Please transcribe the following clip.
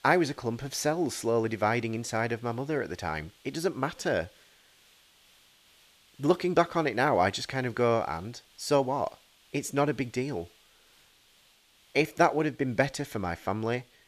I was a clump of cells slowly dividing inside of my mother at the time. It doesn't matter. Looking back on it now, I just kind of go, and so what? It's not a big deal. If that would have been better for my family,